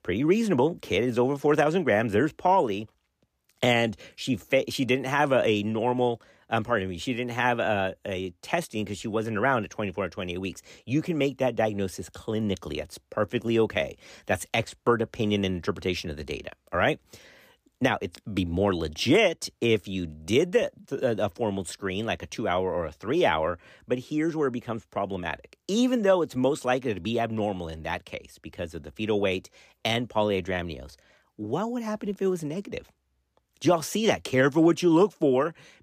pretty reasonable. Kid is over 4,000 grams. There's Polly. And she fa- she didn't have a, a normal, um, pardon me, she didn't have a, a testing because she wasn't around at 24 or 28 weeks. You can make that diagnosis clinically. That's perfectly okay. That's expert opinion and interpretation of the data. All right. Now, it'd be more legit if you did a the, the, the formal screen, like a two-hour or a three-hour, but here's where it becomes problematic, even though it's most likely to be abnormal in that case, because of the fetal weight and polyadramnios. What would happen if it was negative? Do y'all see that? Care for what you look for